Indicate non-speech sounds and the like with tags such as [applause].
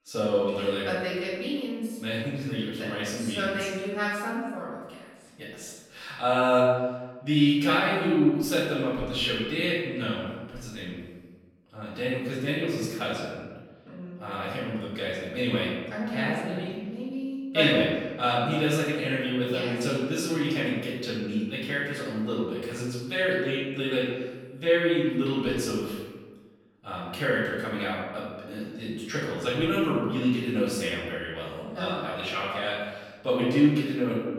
So they're like, but they get beans. [laughs] they get some but, rice and beans. So they do have some form of gas. Yes. Uh, the guy who set them up with the show did da- no what's his name uh Daniel because Daniel's his cousin mm-hmm. uh, I can't remember the guy's name anyway I don't tad maybe ever, maybe but- anyway um he does like an interview with them yes. and so this is where you kind of get to meet the characters a little bit because it's very they they like very little bits of um character coming out uh, uh, in trickles like we don't ever really get to know Sam very well no. uh, ali Shawcat but we do get to know